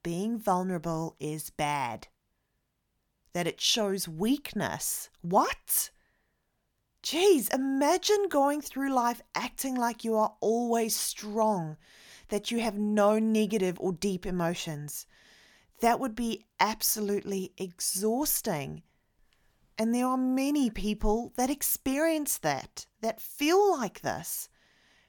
being vulnerable is bad that it shows weakness. what jeez imagine going through life acting like you are always strong that you have no negative or deep emotions. That would be absolutely exhausting. And there are many people that experience that, that feel like this.